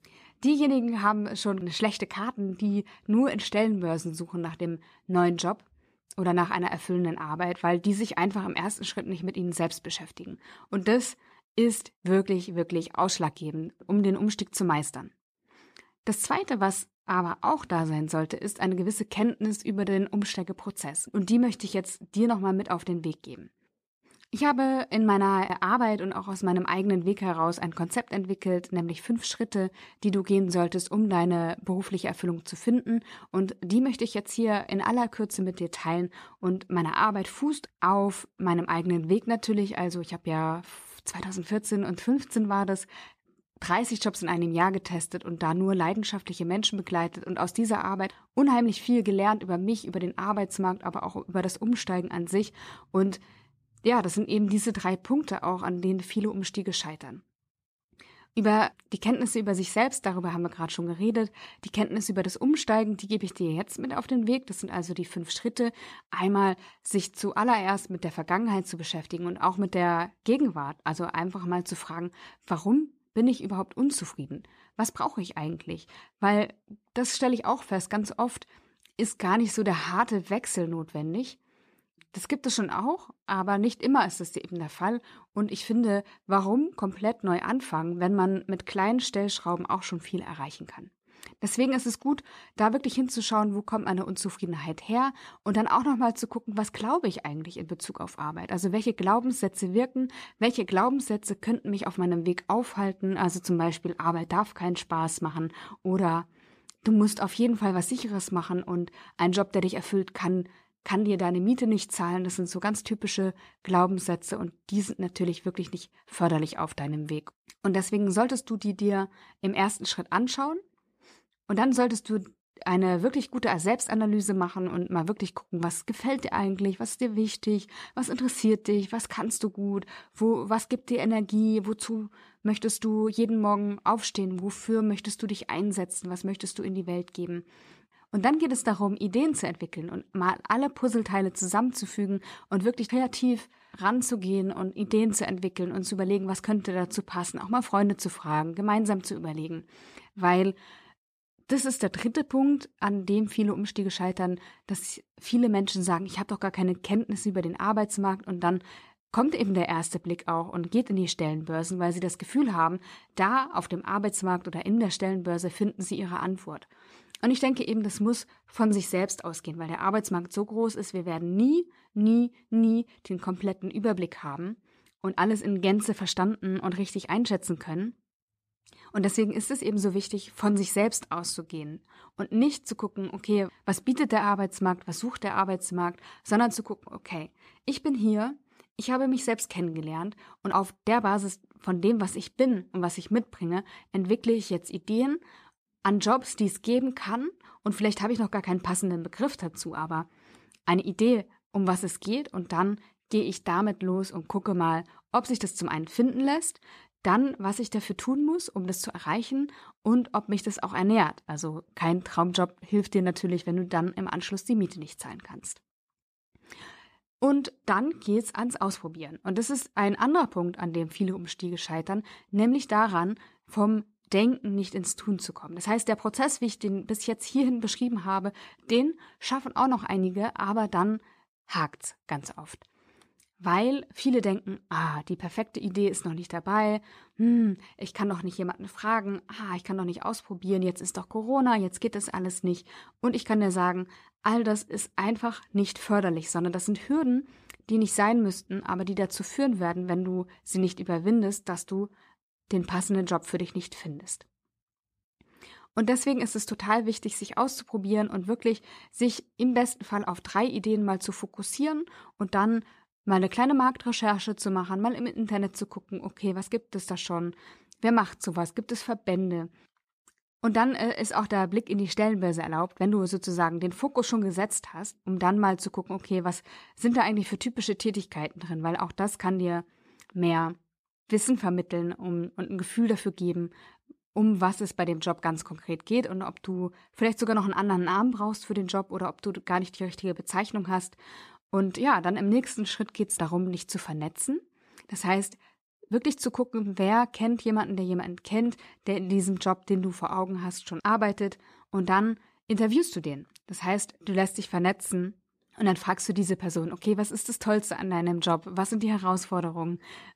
Diejenigen haben schon schlechte Karten, die nur in Stellenbörsen suchen nach dem neuen Job oder nach einer erfüllenden Arbeit, weil die sich einfach im ersten Schritt nicht mit ihnen selbst beschäftigen. Und das ist wirklich, wirklich ausschlaggebend, um den Umstieg zu meistern. Das zweite, was aber auch da sein sollte, ist eine gewisse Kenntnis über den Umsteckeprozess. Und die möchte ich jetzt dir nochmal mit auf den Weg geben. Ich habe in meiner Arbeit und auch aus meinem eigenen Weg heraus ein Konzept entwickelt, nämlich fünf Schritte, die du gehen solltest, um deine berufliche Erfüllung zu finden und die möchte ich jetzt hier in aller Kürze mit dir teilen und meine Arbeit fußt auf meinem eigenen Weg natürlich, also ich habe ja 2014 und 15 war das 30 Jobs in einem Jahr getestet und da nur leidenschaftliche Menschen begleitet und aus dieser Arbeit unheimlich viel gelernt über mich, über den Arbeitsmarkt, aber auch über das Umsteigen an sich und ja, das sind eben diese drei Punkte auch, an denen viele Umstiege scheitern. Über die Kenntnisse über sich selbst, darüber haben wir gerade schon geredet, die Kenntnisse über das Umsteigen, die gebe ich dir jetzt mit auf den Weg. Das sind also die fünf Schritte. Einmal sich zuallererst mit der Vergangenheit zu beschäftigen und auch mit der Gegenwart. Also einfach mal zu fragen, warum bin ich überhaupt unzufrieden? Was brauche ich eigentlich? Weil das stelle ich auch fest, ganz oft ist gar nicht so der harte Wechsel notwendig. Das gibt es schon auch, aber nicht immer ist es eben der Fall. Und ich finde, warum komplett neu anfangen, wenn man mit kleinen Stellschrauben auch schon viel erreichen kann. Deswegen ist es gut, da wirklich hinzuschauen, wo kommt meine Unzufriedenheit her und dann auch nochmal zu gucken, was glaube ich eigentlich in Bezug auf Arbeit. Also welche Glaubenssätze wirken, welche Glaubenssätze könnten mich auf meinem Weg aufhalten. Also zum Beispiel, Arbeit darf keinen Spaß machen oder du musst auf jeden Fall was Sicheres machen und ein Job, der dich erfüllt, kann kann dir deine Miete nicht zahlen das sind so ganz typische glaubenssätze und die sind natürlich wirklich nicht förderlich auf deinem weg und deswegen solltest du die dir im ersten schritt anschauen und dann solltest du eine wirklich gute selbstanalyse machen und mal wirklich gucken was gefällt dir eigentlich was ist dir wichtig was interessiert dich was kannst du gut wo was gibt dir energie wozu möchtest du jeden morgen aufstehen wofür möchtest du dich einsetzen was möchtest du in die welt geben und dann geht es darum, Ideen zu entwickeln und mal alle Puzzleteile zusammenzufügen und wirklich kreativ ranzugehen und Ideen zu entwickeln und zu überlegen, was könnte dazu passen, auch mal Freunde zu fragen, gemeinsam zu überlegen. Weil das ist der dritte Punkt, an dem viele Umstiege scheitern, dass viele Menschen sagen, ich habe doch gar keine Kenntnisse über den Arbeitsmarkt und dann kommt eben der erste Blick auch und geht in die Stellenbörsen, weil sie das Gefühl haben, da auf dem Arbeitsmarkt oder in der Stellenbörse finden sie ihre Antwort. Und ich denke eben, das muss von sich selbst ausgehen, weil der Arbeitsmarkt so groß ist, wir werden nie, nie, nie den kompletten Überblick haben und alles in Gänze verstanden und richtig einschätzen können. Und deswegen ist es eben so wichtig, von sich selbst auszugehen und nicht zu gucken, okay, was bietet der Arbeitsmarkt, was sucht der Arbeitsmarkt, sondern zu gucken, okay, ich bin hier, ich habe mich selbst kennengelernt und auf der Basis von dem, was ich bin und was ich mitbringe, entwickle ich jetzt Ideen an Jobs, die es geben kann. Und vielleicht habe ich noch gar keinen passenden Begriff dazu, aber eine Idee, um was es geht. Und dann gehe ich damit los und gucke mal, ob sich das zum einen finden lässt, dann was ich dafür tun muss, um das zu erreichen und ob mich das auch ernährt. Also kein Traumjob hilft dir natürlich, wenn du dann im Anschluss die Miete nicht zahlen kannst. Und dann geht es ans Ausprobieren. Und das ist ein anderer Punkt, an dem viele Umstiege scheitern, nämlich daran, vom... Denken nicht ins Tun zu kommen. Das heißt, der Prozess, wie ich den bis jetzt hierhin beschrieben habe, den schaffen auch noch einige, aber dann hakt's ganz oft. Weil viele denken, ah, die perfekte Idee ist noch nicht dabei, hm, ich kann doch nicht jemanden fragen, ah, ich kann doch nicht ausprobieren, jetzt ist doch Corona, jetzt geht das alles nicht. Und ich kann dir sagen, all das ist einfach nicht förderlich, sondern das sind Hürden, die nicht sein müssten, aber die dazu führen werden, wenn du sie nicht überwindest, dass du den passenden Job für dich nicht findest. Und deswegen ist es total wichtig, sich auszuprobieren und wirklich sich im besten Fall auf drei Ideen mal zu fokussieren und dann mal eine kleine Marktrecherche zu machen, mal im Internet zu gucken, okay, was gibt es da schon? Wer macht sowas? Gibt es Verbände? Und dann äh, ist auch der Blick in die Stellenbörse erlaubt, wenn du sozusagen den Fokus schon gesetzt hast, um dann mal zu gucken, okay, was sind da eigentlich für typische Tätigkeiten drin, weil auch das kann dir mehr. Wissen vermitteln um, und ein Gefühl dafür geben, um was es bei dem Job ganz konkret geht und ob du vielleicht sogar noch einen anderen Namen brauchst für den Job oder ob du gar nicht die richtige Bezeichnung hast. Und ja, dann im nächsten Schritt geht es darum, dich zu vernetzen. Das heißt, wirklich zu gucken, wer kennt jemanden, der jemanden kennt, der in diesem Job, den du vor Augen hast, schon arbeitet. Und dann interviewst du den. Das heißt, du lässt dich vernetzen. Und dann fragst du diese Person, okay, was ist das Tollste an deinem Job? Was sind die Herausforderungen?